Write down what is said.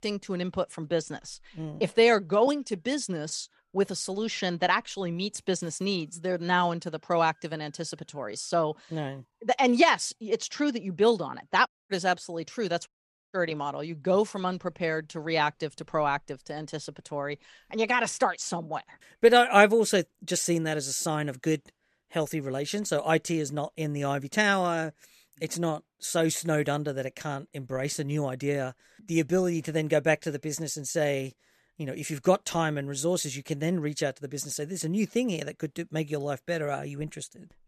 to an input from business mm. if they are going to business with a solution that actually meets business needs, they're now into the proactive and anticipatory. So, no. the, and yes, it's true that you build on it. That part is absolutely true. That's why maturity model. You go from unprepared to reactive to proactive to anticipatory, and you got to start somewhere. But I, I've also just seen that as a sign of good, healthy relations. So, IT is not in the Ivy Tower, it's not so snowed under that it can't embrace a new idea. The ability to then go back to the business and say, you know, if you've got time and resources, you can then reach out to the business. And say, "There's a new thing here that could do, make your life better. Are you interested?"